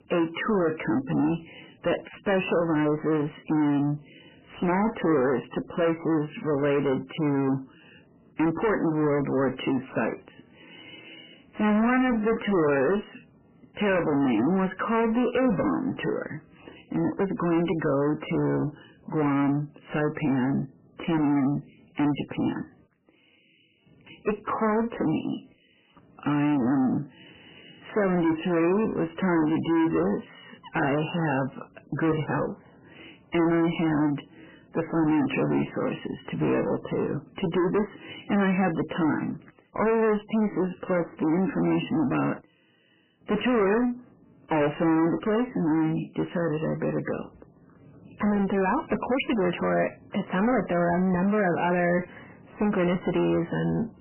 a tour company that specializes in small tours to places related to important World War II sites. And one of the tours, terrible name was called the a bomb tour and it was going to go to guam saipan tinian and japan it called to me i am 73 it was time to do this i have good health and i had the financial resources to be able to to do this and i had the time all those pieces plus the information about the tour all fell into place and I decided I better go. And then throughout the course of your tour, it, it sounded like there were a number of other synchronicities and